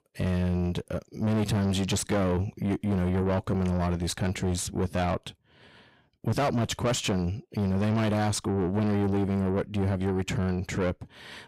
And uh, many times you just go, you, you know, you're welcome in a lot of these countries without without much question. You know, they might ask, well, when are you leaving or what do you have your return trip?